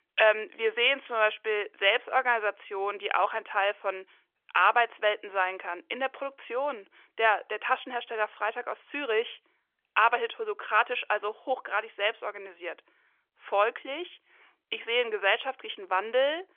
wir sehen zum Beispiel Selbstorganisationen, die auch ein Teil von Arbeitswelten sein kann. In der Produktion der, der Taschenhersteller Freitag aus Zürich arbeitet holokratisch, also hochgradig selbst organisiert. Folglich, ich sehe einen gesellschaftlichen Wandel,